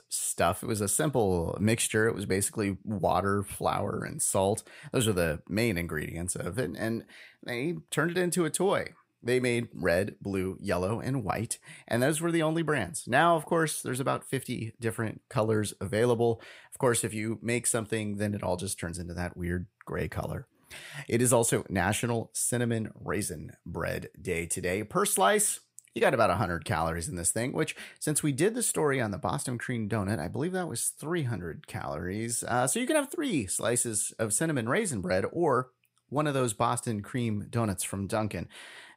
stuff. It was a simple mixture. It was basically water, flour, and salt. Those are the main ingredients of it. and they turned it into a toy. They made red, blue, yellow, and white. and those were the only brands. Now of course, there's about 50 different colors available. Of course, if you make something, then it all just turns into that weird gray color. It is also National Cinnamon Raisin Bread Day today. Per slice, you got about 100 calories in this thing, which since we did the story on the Boston Cream Donut, I believe that was 300 calories. Uh, so you can have three slices of cinnamon raisin bread or one of those Boston Cream Donuts from Dunkin'.